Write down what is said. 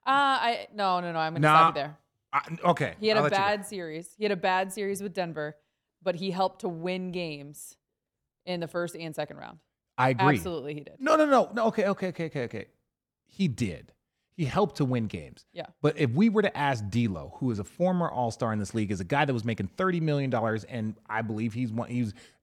Uh, I, no, no, no. I'm going to nah, stop you there. I, okay. He had I'll a bad series. He had a bad series with Denver, but he helped to win games in the first and second round. I agree. Absolutely, he did. No, no, no, no. Okay, okay, okay, okay, okay. He did. He helped to win games. Yeah. But if we were to ask Dilo, who is a former All Star in this league, is a guy that was making thirty million dollars, and I believe he's one—he's